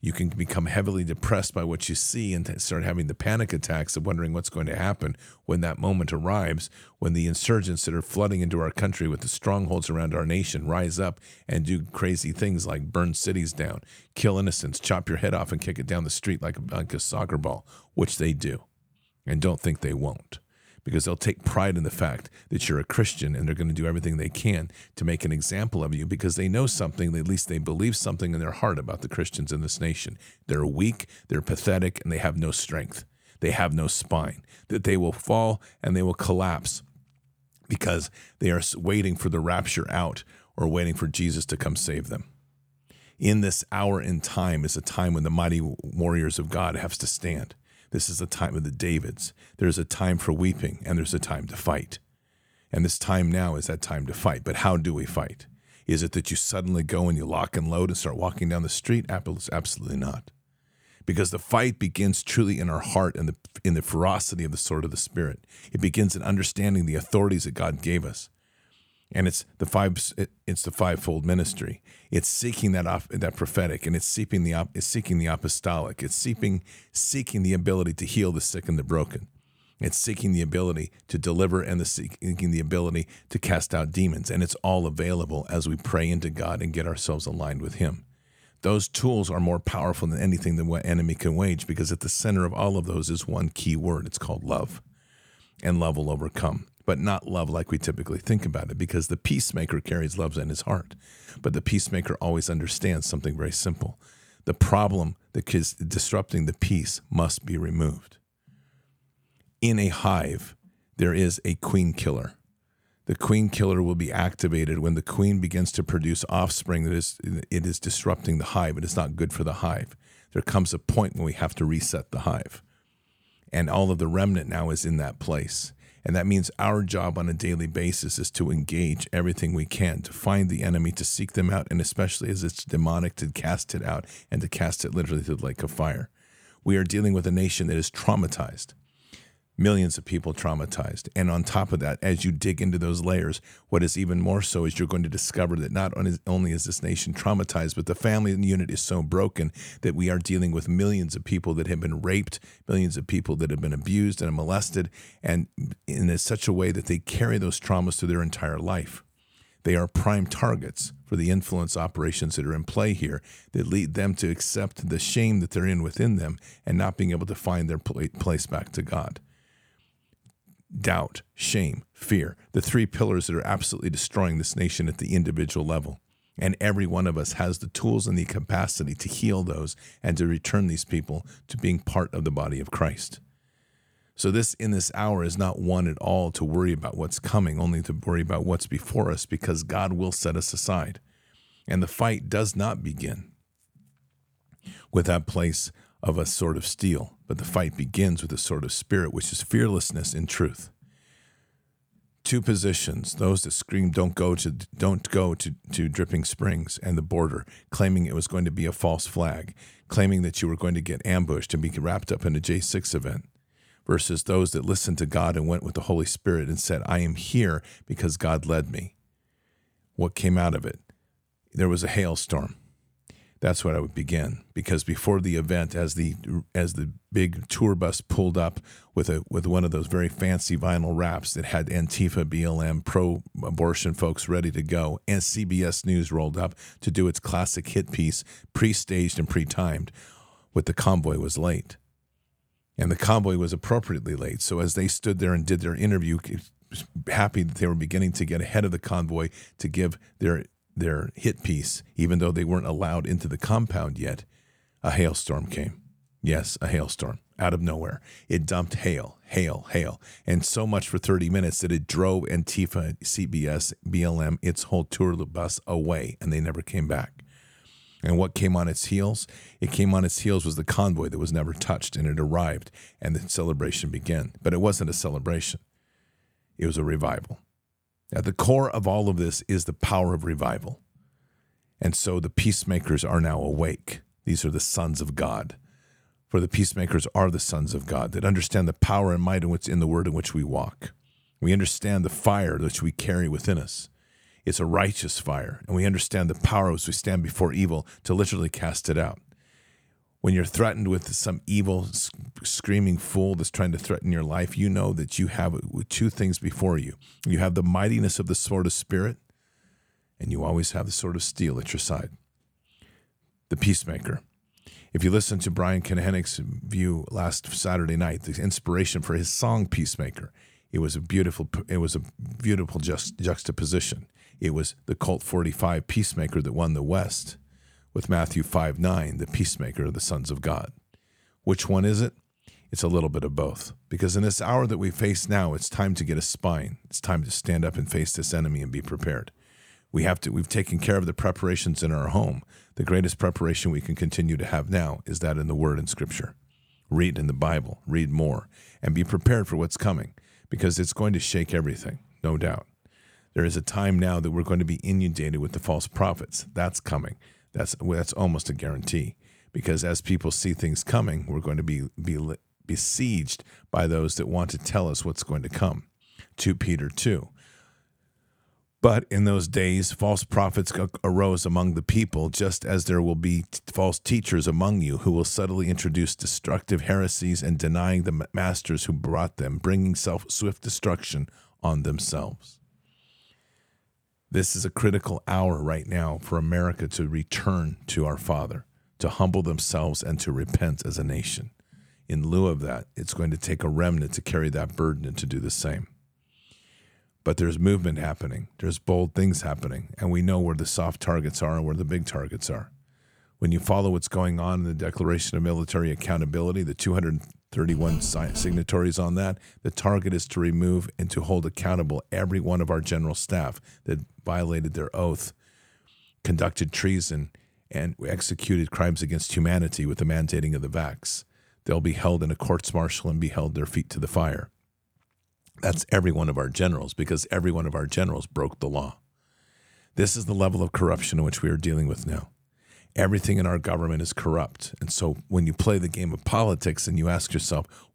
You can become heavily depressed by what you see and start having the panic attacks of wondering what's going to happen when that moment arrives, when the insurgents that are flooding into our country with the strongholds around our nation rise up and do crazy things like burn cities down, kill innocents, chop your head off and kick it down the street like a soccer ball, which they do and don't think they won't. Because they'll take pride in the fact that you're a Christian and they're going to do everything they can to make an example of you because they know something, at least they believe something in their heart about the Christians in this nation. They're weak, they're pathetic, and they have no strength. They have no spine, that they will fall and they will collapse because they are waiting for the rapture out or waiting for Jesus to come save them. In this hour in time is a time when the mighty warriors of God have to stand. This is the time of the Davids. There is a time for weeping and there's a time to fight. And this time now is that time to fight. But how do we fight? Is it that you suddenly go and you lock and load and start walking down the street? Absolutely not. Because the fight begins truly in our heart and in the, in the ferocity of the sword of the Spirit, it begins in understanding the authorities that God gave us. And it's the five. It's the fivefold ministry. It's seeking that op- that prophetic, and it's, the op- it's seeking the apostolic. It's seeping, seeking the ability to heal the sick and the broken. It's seeking the ability to deliver and the seeking the ability to cast out demons. And it's all available as we pray into God and get ourselves aligned with Him. Those tools are more powerful than anything that what enemy can wage because at the center of all of those is one key word. It's called love, and love will overcome. But not love like we typically think about it, because the peacemaker carries love in his heart. But the peacemaker always understands something very simple. The problem that is disrupting the peace must be removed. In a hive, there is a queen killer. The queen killer will be activated when the queen begins to produce offspring that is it is disrupting the hive. It is not good for the hive. There comes a point when we have to reset the hive. And all of the remnant now is in that place. And that means our job on a daily basis is to engage everything we can to find the enemy, to seek them out, and especially as it's demonic, to cast it out and to cast it literally to the lake of fire. We are dealing with a nation that is traumatized. Millions of people traumatized. And on top of that, as you dig into those layers, what is even more so is you're going to discover that not only is this nation traumatized, but the family unit is so broken that we are dealing with millions of people that have been raped, millions of people that have been abused and molested, and in such a way that they carry those traumas through their entire life. They are prime targets for the influence operations that are in play here that lead them to accept the shame that they're in within them and not being able to find their pl- place back to God doubt shame fear the three pillars that are absolutely destroying this nation at the individual level and every one of us has the tools and the capacity to heal those and to return these people to being part of the body of christ so this in this hour is not one at all to worry about what's coming only to worry about what's before us because god will set us aside and the fight does not begin with that place of a sort of steel but the fight begins with a sort of spirit, which is fearlessness in truth. Two positions those that screamed, Don't go, to, don't go to, to Dripping Springs and the border, claiming it was going to be a false flag, claiming that you were going to get ambushed and be wrapped up in a J6 event, versus those that listened to God and went with the Holy Spirit and said, I am here because God led me. What came out of it? There was a hailstorm that's what i would begin because before the event as the as the big tour bus pulled up with a with one of those very fancy vinyl wraps that had antifa blm pro abortion folks ready to go and cbs news rolled up to do its classic hit piece pre-staged and pre-timed with the convoy was late and the convoy was appropriately late so as they stood there and did their interview happy that they were beginning to get ahead of the convoy to give their their hit piece, even though they weren't allowed into the compound yet, a hailstorm came. Yes, a hailstorm out of nowhere. It dumped hail, hail, hail, and so much for 30 minutes that it drove Antifa, CBS, BLM, its whole tour bus away, and they never came back. And what came on its heels? It came on its heels was the convoy that was never touched, and it arrived, and the celebration began. But it wasn't a celebration, it was a revival. At the core of all of this is the power of revival. And so the peacemakers are now awake. These are the sons of God. For the peacemakers are the sons of God that understand the power and might in what's in the word in which we walk. We understand the fire which we carry within us. It's a righteous fire. And we understand the power as we stand before evil to literally cast it out when you're threatened with some evil screaming fool that's trying to threaten your life you know that you have two things before you you have the mightiness of the sword of spirit and you always have the sword of steel at your side the peacemaker if you listen to Brian Kenanhex view last saturday night the inspiration for his song peacemaker it was a beautiful it was a beautiful just, juxtaposition it was the cult 45 peacemaker that won the west with Matthew 5 9, the peacemaker of the sons of God. Which one is it? It's a little bit of both. Because in this hour that we face now, it's time to get a spine. It's time to stand up and face this enemy and be prepared. We have to we've taken care of the preparations in our home. The greatest preparation we can continue to have now is that in the word and Scripture. Read in the Bible, read more, and be prepared for what's coming, because it's going to shake everything, no doubt. There is a time now that we're going to be inundated with the false prophets. That's coming. That's, that's almost a guarantee because as people see things coming, we're going to be, be lit, besieged by those that want to tell us what's going to come to Peter 2. But in those days, false prophets arose among the people just as there will be t- false teachers among you who will subtly introduce destructive heresies and denying the masters who brought them, bringing swift destruction on themselves. This is a critical hour right now for America to return to our father, to humble themselves and to repent as a nation. In lieu of that, it's going to take a remnant to carry that burden and to do the same. But there's movement happening. There's bold things happening, and we know where the soft targets are and where the big targets are. When you follow what's going on in the declaration of military accountability, the 200 31 signatories on that. The target is to remove and to hold accountable every one of our general staff that violated their oath, conducted treason, and executed crimes against humanity with the mandating of the Vax. They'll be held in a courts martial and be held their feet to the fire. That's every one of our generals because every one of our generals broke the law. This is the level of corruption in which we are dealing with now. Everything in our government is corrupt. And so when you play the game of politics and you ask yourself,